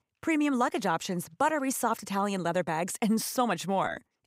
premium luggage options, buttery soft Italian leather bags, and so much more.